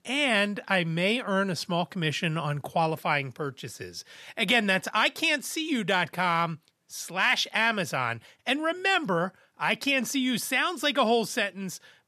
and i may earn a small commission on qualifying purchases again that's com slash amazon and remember i can't see you sounds like a whole sentence